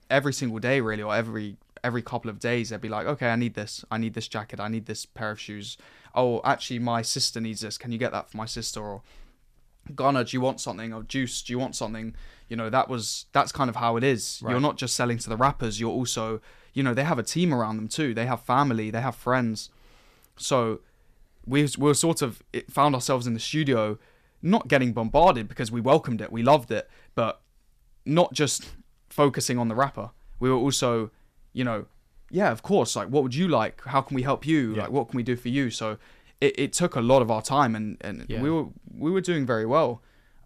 every single day really or every every couple of days they'd be like okay i need this i need this jacket i need this pair of shoes oh actually my sister needs this can you get that for my sister or Ghana, do you want something? Or oh, Juice, do you want something? You know, that was that's kind of how it is. Right. You're not just selling to the rappers, you're also, you know, they have a team around them too. They have family, they have friends. So, we, we were sort of it found ourselves in the studio, not getting bombarded because we welcomed it, we loved it, but not just focusing on the rapper. We were also, you know, yeah, of course, like, what would you like? How can we help you? Yeah. Like, what can we do for you? So, it, it took a lot of our time, and, and yeah. we were we were doing very well.